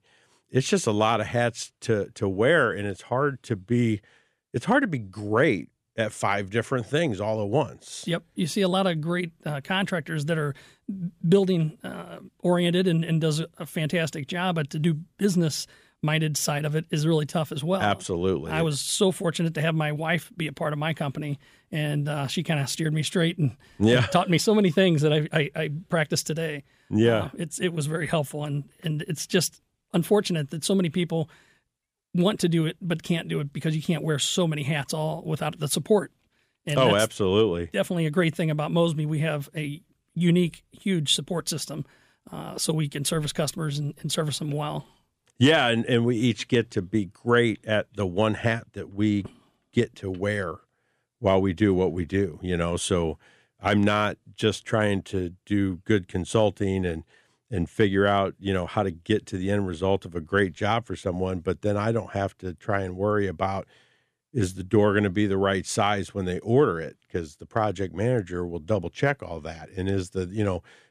it's just a lot of hats to, to wear, and it's hard to be, it's hard to be great at five different things all at once. Yep, you see a lot of great uh, contractors that are building uh, oriented and, and does a fantastic job, but to do business minded side of it is really tough as well. Absolutely, I was so fortunate to have my wife be a part of my company, and uh, she kind of steered me straight and yeah. taught me so many things that I I, I practice today. Yeah, uh, it's it was very helpful, and and it's just. Unfortunate that so many people want to do it but can't do it because you can't wear so many hats all without the support. And oh, absolutely. Definitely a great thing about Mosby. We have a unique, huge support system uh, so we can service customers and, and service them well. Yeah. And, and we each get to be great at the one hat that we get to wear while we do what we do, you know? So I'm not just trying to do good consulting and, and figure out, you know, how to get to the end result of a great job for someone. But then I don't have to try and worry about is the door going to be the right size when they order it? Because the project manager will double check all that. And is the, you know,